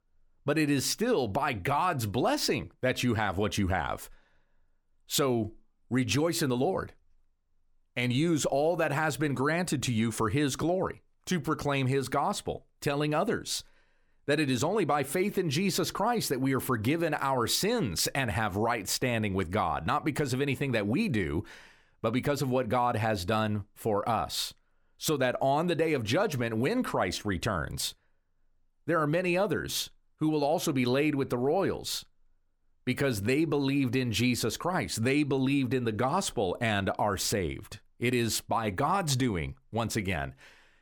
But it is still by God's blessing that you have what you have. So rejoice in the Lord and use all that has been granted to you for his glory. To proclaim his gospel, telling others that it is only by faith in Jesus Christ that we are forgiven our sins and have right standing with God, not because of anything that we do, but because of what God has done for us. So that on the day of judgment, when Christ returns, there are many others who will also be laid with the royals because they believed in Jesus Christ, they believed in the gospel and are saved. It is by God's doing, once again.